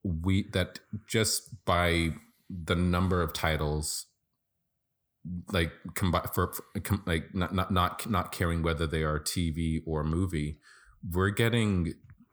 we that just by the number of titles, like combined for, for like not not not not caring whether they are TV or movie, we're getting